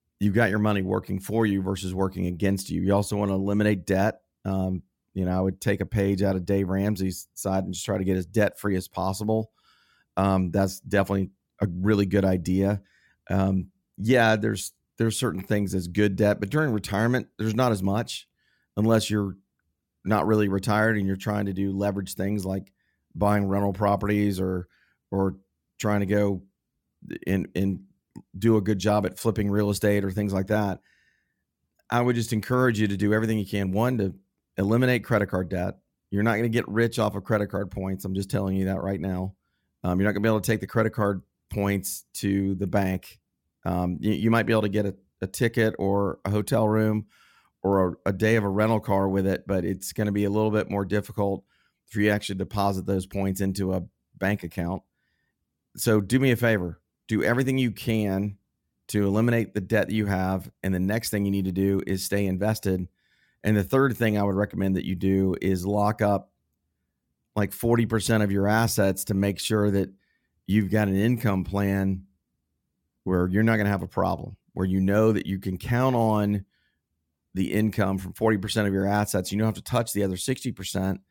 you got your money working for you versus working against you. You also want to eliminate debt. Um, you know, I would take a page out of Dave Ramsey's side and just try to get as debt free as possible. Um, that's definitely a really good idea. Um, yeah, there's there's certain things as good debt, but during retirement, there's not as much unless you're not really retired and you're trying to do leverage things like buying rental properties or or Trying to go and in, in do a good job at flipping real estate or things like that. I would just encourage you to do everything you can. One, to eliminate credit card debt. You're not going to get rich off of credit card points. I'm just telling you that right now. Um, you're not going to be able to take the credit card points to the bank. Um, you, you might be able to get a, a ticket or a hotel room or a, a day of a rental car with it, but it's going to be a little bit more difficult if you actually deposit those points into a bank account. So, do me a favor, do everything you can to eliminate the debt that you have. And the next thing you need to do is stay invested. And the third thing I would recommend that you do is lock up like 40% of your assets to make sure that you've got an income plan where you're not going to have a problem, where you know that you can count on the income from 40% of your assets. You don't have to touch the other